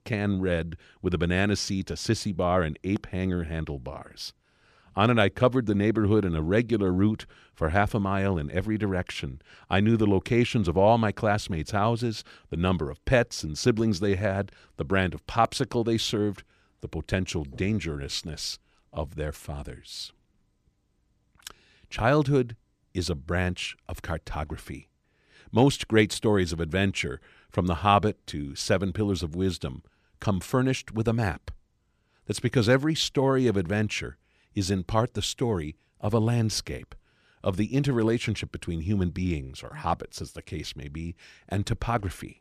Can Red with a banana seat, a sissy bar, and ape hanger handlebars. On it, I covered the neighborhood in a regular route for half a mile in every direction. I knew the locations of all my classmates' houses, the number of pets and siblings they had, the brand of popsicle they served, the potential dangerousness of their fathers. Childhood is a branch of cartography. Most great stories of adventure, from The Hobbit to Seven Pillars of Wisdom, come furnished with a map. That's because every story of adventure is in part the story of a landscape, of the interrelationship between human beings, or hobbits as the case may be, and topography.